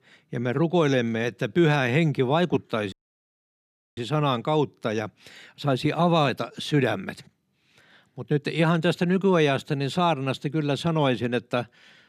ja me rukoilemme, että pyhä henki vaikuttaisi sanan kautta ja saisi avaita sydämet. Mutta nyt ihan tästä nykyajasta, niin saarnasta kyllä sanoisin, että